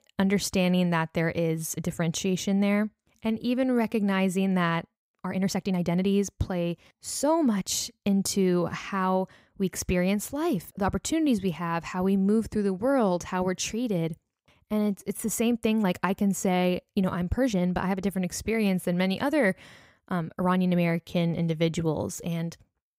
understanding that there is a differentiation there. And even recognizing that our intersecting identities play so much into how we experience life, the opportunities we have, how we move through the world, how we're treated, and it's it's the same thing. Like I can say, you know, I'm Persian, but I have a different experience than many other um, Iranian American individuals, and